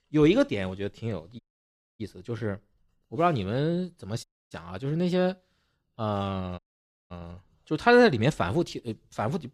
有一个点我觉得挺有意思，就是我不知道你们怎么想啊，就是那些，呃，就是他在里面反复提，呃，反复提